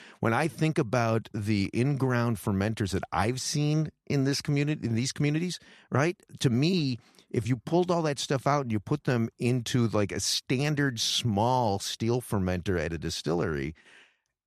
When I think about the in ground fermenters that I've seen in this community, in these communities, right? To me, if you pulled all that stuff out and you put them into like a standard small steel fermenter at a distillery,